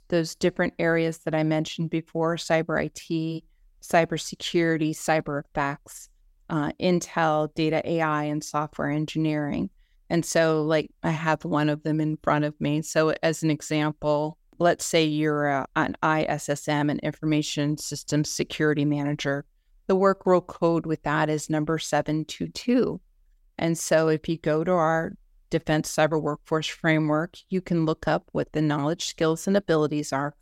those different areas that i mentioned before cyber it cyber security cyber effects uh, intel data ai and software engineering and so like i have one of them in front of me so as an example Let's say you're a, an ISSM, an Information Systems Security Manager. The work role code with that is number seven two two, and so if you go to our Defense Cyber Workforce Framework, you can look up what the knowledge, skills, and abilities are